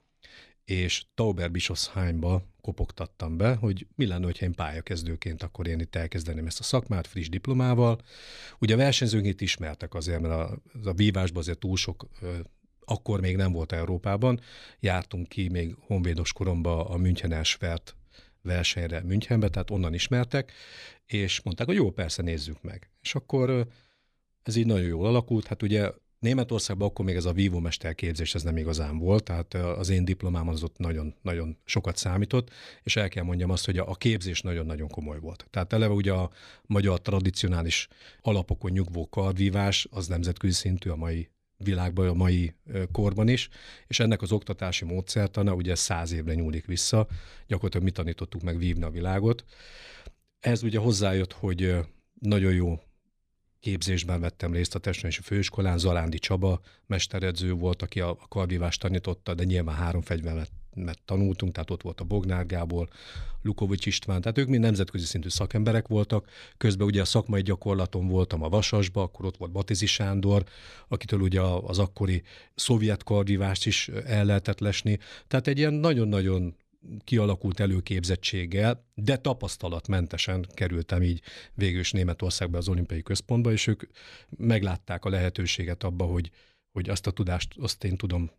és Tauber kopogtattam be, hogy mi lenne, ha pályakezdőként akkor én itt elkezdeném ezt a szakmát friss diplomával. Ugye a itt ismertek azért, mert a, a vívásban azért túl sok, akkor még nem volt Európában, jártunk ki még honvédos koromban a München-Eschwert versenyre Münchenbe, tehát onnan ismertek, és mondták, hogy jó, persze, nézzük meg. És akkor ez így nagyon jól alakult, hát ugye Németországban akkor még ez a képzés, ez nem igazán volt, tehát az én diplomám az ott nagyon, nagyon sokat számított, és el kell mondjam azt, hogy a képzés nagyon-nagyon komoly volt. Tehát eleve ugye a magyar tradicionális alapokon nyugvó kardvívás, az nemzetközi szintű a mai világban, a mai korban is, és ennek az oktatási módszertana ugye száz évre nyúlik vissza, gyakorlatilag mi tanítottuk meg vívni a világot. Ez ugye hozzájött, hogy nagyon jó képzésben vettem részt a testben, és a főiskolán, Zalándi Csaba mesteredző volt, aki a kardívást tanította, de nyilván három fegyvermet mert tanultunk, tehát ott volt a Bognár Gábor, Lukovics István, tehát ők mind nemzetközi szintű szakemberek voltak. Közben ugye a szakmai gyakorlaton voltam a Vasasba, akkor ott volt Batizi Sándor, akitől ugye az akkori szovjet kordívást is el lehetett lesni. Tehát egy ilyen nagyon-nagyon kialakult előképzettséggel, de tapasztalatmentesen kerültem így végül Németországba az olimpiai központba, és ők meglátták a lehetőséget abba, hogy, hogy, azt a tudást azt én tudom